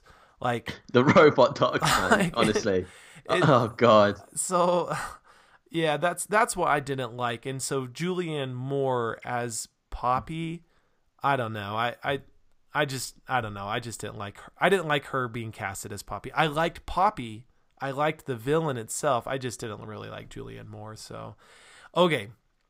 Like the robot dog, thing, like honestly. It, it, oh God. So yeah, that's that's what I didn't like. And so Julianne Moore as Poppy, mm-hmm. I don't know. I, I I just I don't know. I just didn't like her. I didn't like her being casted as Poppy. I liked Poppy. I liked the villain itself. I just didn't really like Julianne Moore. So okay.